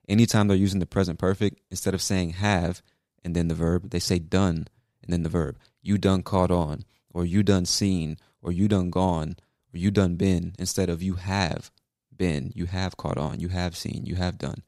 Anytime they're using the present perfect, instead of saying have and then the verb, they say done and then the verb. You done caught on. Or you done seen, or you done gone, or you done been, instead of you have been, you have caught on, you have seen, you have done.